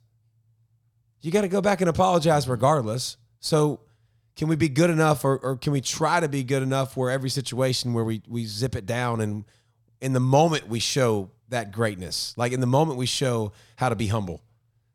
You got to go back and apologize regardless. So, can we be good enough or, or can we try to be good enough where every situation where we, we zip it down and in the moment we show that greatness, like in the moment we show how to be humble?